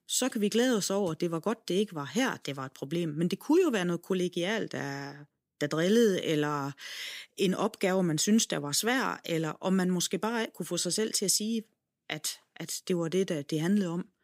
så kan vi glæde os over, at det var godt, det ikke var her, det var et problem. Men det kunne jo være noget kollegialt, der, der drillede, eller en opgave, man syntes, der var svær, eller om man måske bare kunne få sig selv til at sige, at, at det var det, der, det handlede om.